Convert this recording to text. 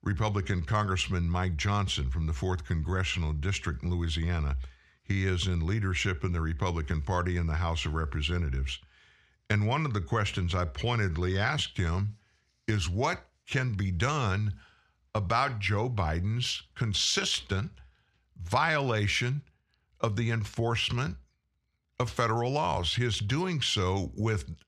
Republican Congressman Mike Johnson from the 4th Congressional District in Louisiana. He is in leadership in the Republican Party in the House of Representatives. And one of the questions I pointedly asked him is what can be done? About Joe Biden's consistent violation of the enforcement of federal laws, his doing so with